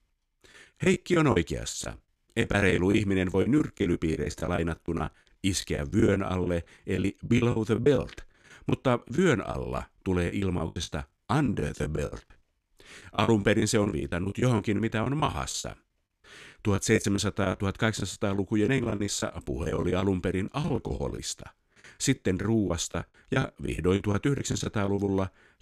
Heikki on oikeassa. Epäreilu ihminen voi nyrkkelypiireistä lainattuna iskeä vyön alle, eli below the belt, mutta vyön alla tulee ilmauksesta under the belt. Alunperin se on viitannut johonkin, mitä on mahassa. 1700-1800-lukujen Englannissa puhe oli alunperin alkoholista, sitten ruuasta ja vihdoin 1900-luvulla